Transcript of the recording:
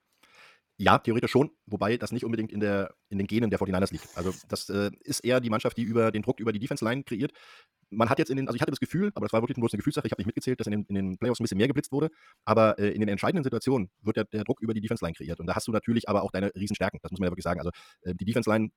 Ja, theoretisch schon. Wobei das nicht unbedingt in der, in den Genen der 49ers League. Also, das äh, ist eher die Mannschaft, die über den Druck über die Defense Line kreiert. Man hat jetzt in den, also ich hatte das Gefühl, aber das war wirklich nur eine Gefühlssache, ich habe nicht mitgezählt, dass in den, in den Playoffs ein bisschen mehr geblitzt wurde. Aber äh, in den entscheidenden Situationen wird der, der Druck über die Defense Line kreiert. Und da hast du natürlich aber auch deine Riesenstärken. Das muss man ja wirklich sagen. Also, die Defense Line